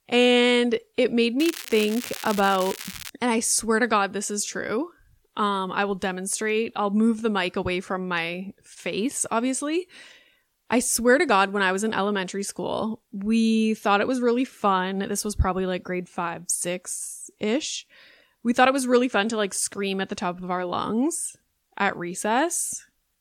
and it made me think about. And I swear to God, this is true. Um, I will demonstrate. I'll move the mic away from my face, obviously. I swear to God, when I was in elementary school, we thought it was really fun. This was probably like grade five, six ish. We thought it was really fun to like scream at the top of our lungs at recess,